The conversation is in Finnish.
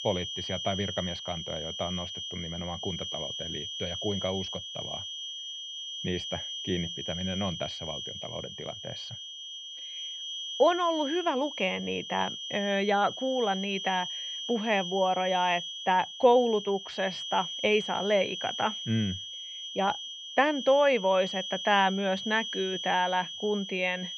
poliittisia tai virkamieskantoja, joita on nostettu nimenomaan kuntatalouteen liittyen ja kuinka uskottavaa niistä kiinni pitäminen on tässä valtion talouden tilanteessa? On ollut hyvä lukea niitä ja kuulla niitä puheenvuoroja, että Koulutuksesta ei saa leikata. Mm. Ja tämän toivois että tämä myös näkyy täällä kuntien